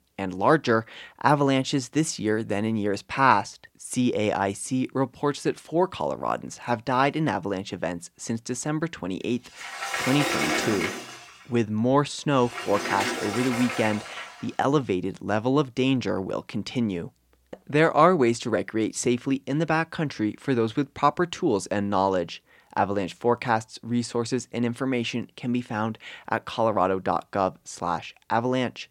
and larger avalanches this year than in years past. CAIC reports that four Coloradans have died in avalanche events since December 28, 2022. With more snow forecast over the weekend, the elevated level of danger will continue. There are ways to recreate safely in the backcountry for those with proper tools and knowledge. Avalanche forecasts, resources and information can be found at colorado.gov/avalanche.